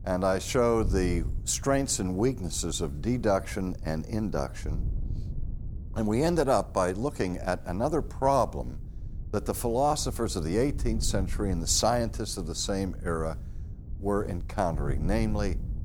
And I showed the strengths and weaknesses of deduction and induction. And we ended up by looking at another problem that the philosophers of the 18th century and the scientists of the same era were encountering, namely,